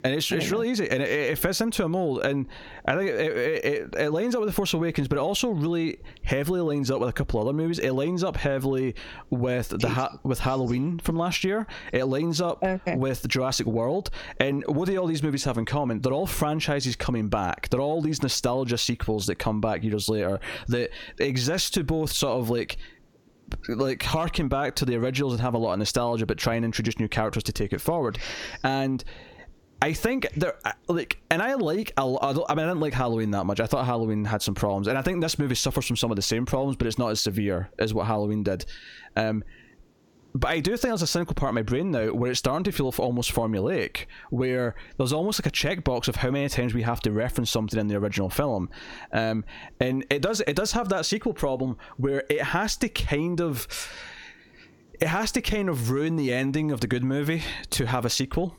And it's I it's really know. easy, and it, it fits into a mold, and I think it, it, it, it lines up with The Force Awakens, but it also really heavily lines up with a couple other movies. It lines up heavily... With the ha- with Halloween from last year, it lines up okay. with Jurassic World. And what do all these movies have in common? They're all franchises coming back. They're all these nostalgia sequels that come back years later that exist to both sort of like like harking back to the originals and have a lot of nostalgia, but try and introduce new characters to take it forward. And I think they're like, and I like a, I don't, I mean I didn't like Halloween that much. I thought Halloween had some problems, and I think this movie suffers from some of the same problems, but it's not as severe as what Halloween did um but i do think there's a cynical part of my brain now where it's starting to feel almost formulaic where there's almost like a checkbox of how many times we have to reference something in the original film um, and it does it does have that sequel problem where it has to kind of it has to kind of ruin the ending of the good movie to have a sequel